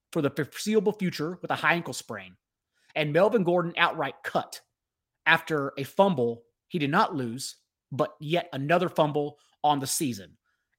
for the foreseeable future with a high ankle sprain and melvin gordon outright cut after a fumble he did not lose but yet another fumble on the season